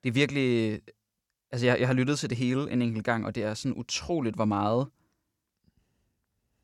det er virkelig... Altså, jeg, jeg, har lyttet til det hele en enkelt gang, og det er sådan utroligt, hvor meget